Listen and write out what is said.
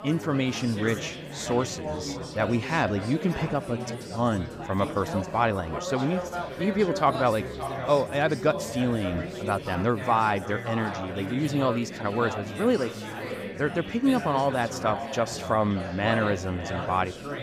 information rich sources that we have. Like you can pick up a ton from a person's body language. So when you, you hear people talk about like, oh, I have a gut feeling about them, their vibe, their energy. Like they're using all these kind of words, but it's really like they're they're picking up on all that stuff just from mannerisms and body